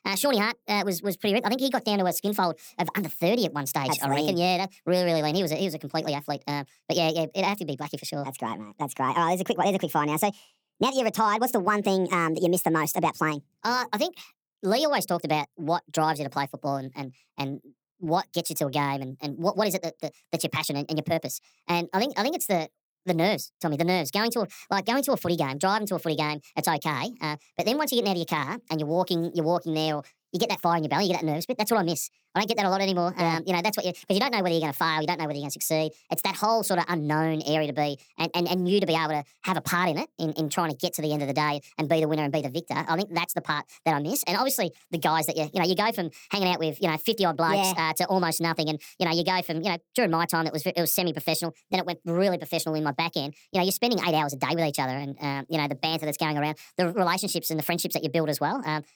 uh, Shawnee hart uh, was was pretty ripped I think he got down to a skinfold of under thirty at one stage I on reckon yeah that, really really lean he was a he was a completely athlete uh, but yeah yeah it'd have to be blackie for sure that's great mate that's great all right there's a quick there's a quick fire now so now that you're retired what's the one thing um, that you miss the most about playing uh, I think Lee always talked about what drives you to play football and and, and what gets you to a game and, and what what is it that, that that's your passion and, and your purpose. And I think I think it's the the nerves, Tommy. The nerves. Going to a like going to a footy game, driving to a footy game, it's okay. Uh, but then once you're getting out of your car and you're walking you're walking there or you get that fire in your belly, you get that nervous bit, that's what I miss. I don't get that a lot anymore. Yeah. Um, you know, that's what you because you don't know whether you're going to fail, you don't know whether you're going to succeed. It's that whole sort of unknown area to be, and, and and you to be able to have a part in it in in trying to get to the end of the day and be the winner and be the victor. I think that's the part that I miss. And obviously, the guys that you you know you go from hanging out with you know fifty odd blokes yeah. uh, to almost nothing, and you know you go from you know. During my time, it was it was semi professional. Then it went really professional in my back end. You know, you're spending eight hours a day with each other, and um, you know the banter that's going around, the relationships and the friendships that you build as well. Um,